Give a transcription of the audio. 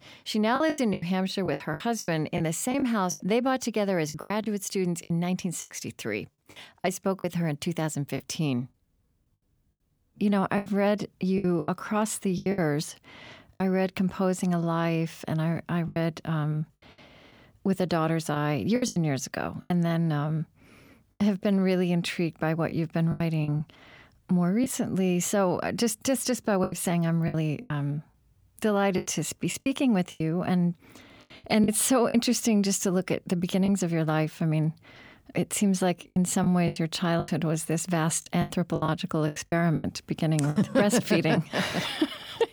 She now lives in New Hampshire with her husband in the same house they bought together as graduate students in 1963. I spoke with her in 2015. You know, I've read you across the years. I read Composing a Life and I, I read um, With a Daughter's Eye years and years ago, and then um, have been really intrigued by what you've been writing more recently. So, just, just, just by way of saying, I'm really um, delighted to be speaking with you. And, and it's so interesting just to look at the beginnings of your life. I mean, it seems like in some ways your childhood was this vast anthropological experiment beginning with breastfeeding.